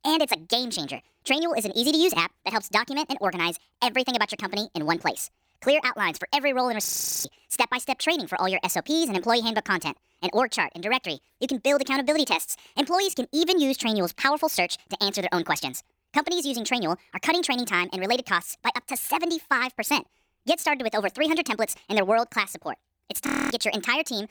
and it's a game changer. Trainual is an easy to use app that helps document and organize everything about your company in one place. Clear outlines for every role and responsibility. Step by step training for all your SOPs and employee handbook content, an org chart and directory. You can build accountability tests. Employees can even use TrainUle's powerful search to answer their own questions. Companies using TrainUle are cutting training time and related costs by up to 75%. Get started with over 300 templates and their world class support. It's time get your entire team